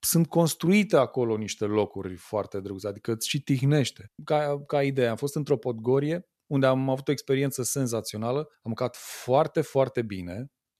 sunt construite acolo niște locuri foarte drăguțe, adică și tihnește. Ca, ca idee, am fost într-o podgorie unde am avut o experiență senzațională, am mâncat foarte, foarte bine,